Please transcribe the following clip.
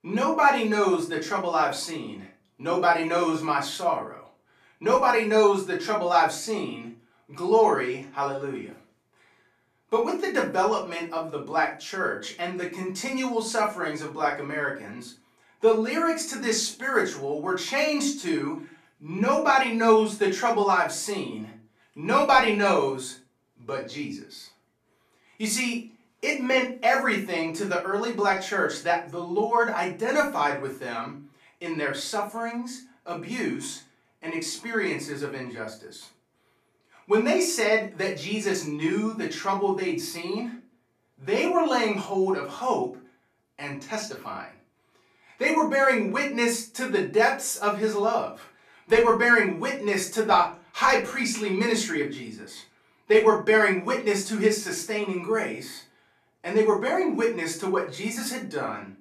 Nobody knows the trouble I've seen, nobody knows my sorrow. Nobody knows the trouble I've seen. Glory, hallelujah. But with the development of the black church and the continual sufferings of black Americans, the lyrics to this spiritual were changed to Nobody knows the trouble I've seen. Nobody knows but Jesus. You see, it meant everything to the early black church that the Lord identified with them in their sufferings, abuse, and experiences of injustice. When they said that Jesus knew the trouble they'd seen, they were laying hold of hope and testifying. They were bearing witness to the depths of his love. They were bearing witness to the high priestly ministry of Jesus. They were bearing witness to his sustaining grace. And they were bearing witness to what Jesus had done